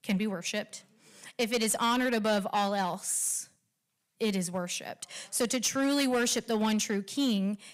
can be worshiped. If it is honored above all else, it is worshiped. So, to truly worship the one true King,